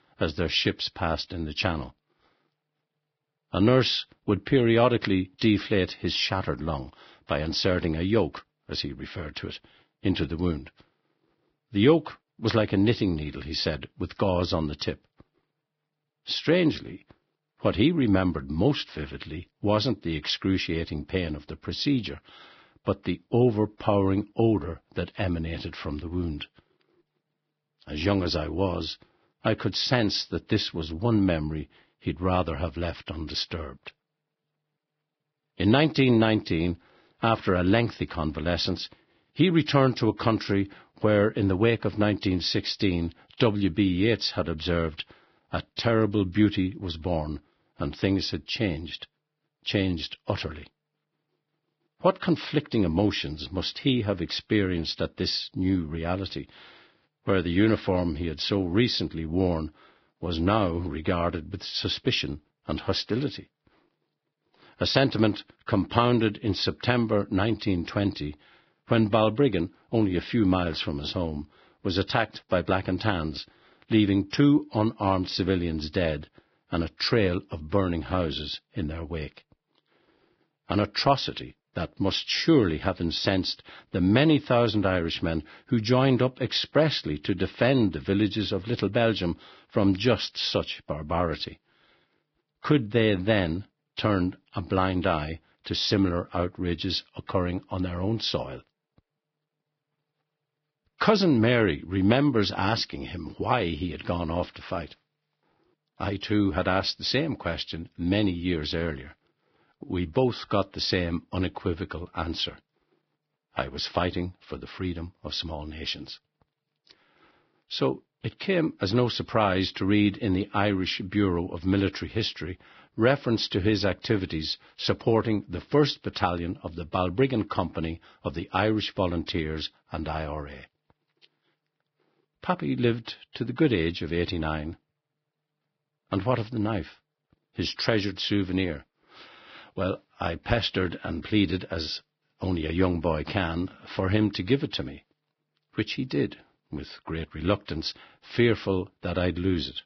as their ships passed in the channel. A nurse would periodically deflate his shattered lung by inserting a yoke, as he referred to it, into the wound. The yoke was like a knitting needle, he said, with gauze on the tip. Strangely, what he remembered most vividly wasn't the excruciating pain of the procedure, but the overpowering odour that emanated from the wound. As young as I was, I could sense that this was one memory he'd rather have left undisturbed. In 1919, after a lengthy convalescence, he returned to a country where, in the wake of 1916, W.B. Yeats had observed a terrible beauty was born and things had changed, changed utterly. What conflicting emotions must he have experienced at this new reality, where the uniform he had so recently worn was now regarded with suspicion and hostility? A sentiment compounded in September 1920 when Balbriggan, only a few miles from his home, was attacked by black and tans, leaving two unarmed civilians dead and a trail of burning houses in their wake. An atrocity that must surely have incensed the many thousand Irishmen who joined up expressly to defend the villages of Little Belgium from just such barbarity. Could they then? Turned a blind eye to similar outrages occurring on their own soil. Cousin Mary remembers asking him why he had gone off to fight. I too had asked the same question many years earlier. We both got the same unequivocal answer I was fighting for the freedom of small nations. So it came as no surprise to read in the Irish Bureau of Military History reference to his activities supporting the first battalion of the balbriggan company of the irish volunteers and i r a. pappy lived to the good age of eighty nine. and what of the knife, his treasured souvenir? well, i pestered and pleaded as only a young boy can for him to give it to me, which he did with great reluctance, fearful that i'd lose it,